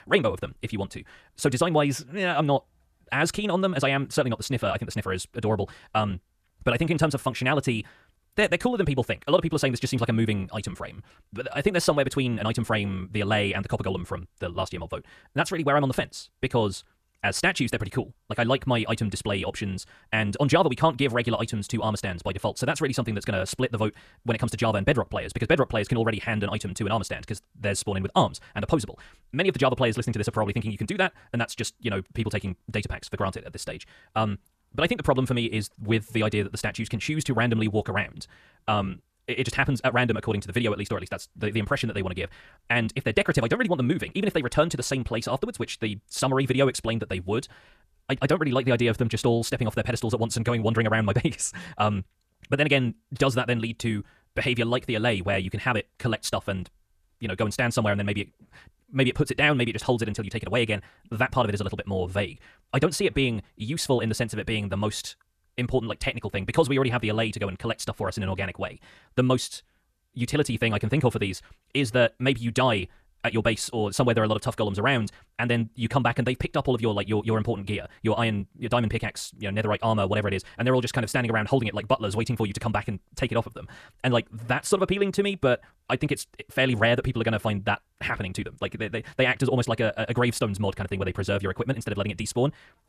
rainbow of them if you want to. So design-wise, yeah, I'm not as keen on them as I am certainly not the sniffer. I think the sniffer is adorable. Um, but I think in terms of functionality they they're cooler than people think. A lot of people are saying this just seems like a moving item frame. But I think there's somewhere between an item frame, the Allay, and the Copper Golem from the last year mob vote. And that's really where I'm on the fence, because as statues they're pretty cool. Like I like my item display options, and on Java we can't give regular items to armor stands by default, so that's really something that's going to split the vote when it comes to Java and Bedrock players, because Bedrock players can already hand an item to an armor stand, because they're spawned in with arms and opposable. Many of the Java players listening to this are probably thinking you can do that and that's just you know people taking data packs for granted at this stage. Um, but I think the problem for me is with the idea that the statues can choose to randomly walk around. Um, it, it just happens at random according to the video at least or at least that's the the impression that they want to give. And if they're decorative, I don't really want them moving even if they return to the same place afterwards, which the summary video explained that they would. I, I don't really like the idea of them just all stepping off their pedestals at once and going wandering around my base. Um, but then again, does that then lead to behavior like the LA where you can have it collect stuff and, you know, go and stand somewhere and then maybe it, maybe it puts it down, maybe it just holds it until you take it away again. That part of it is a little bit more vague. I don't see it being useful in the sense of it being the most important like technical thing because we already have the LA to go and collect stuff for us in an organic way the most utility thing i can think of for these is that maybe you die at your base or somewhere there are a lot of tough golems around and then you come back and they've picked up all of your like your your important gear your iron your diamond pickaxe you know netherite armor whatever it is and they're all just kind of standing around holding it like butlers waiting for you to come back and take it off of them and like that's sort of appealing to me, but I think it's fairly rare that people are gonna find that happening to them. Like they they, they act as almost like a, a gravestones mod kind of thing where they preserve your equipment instead of letting it despawn.